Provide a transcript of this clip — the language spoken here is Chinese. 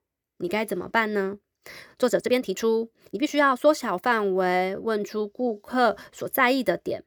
，你该怎么办呢？作者这边提出，你必须要缩小范围，问出顾客所在意的点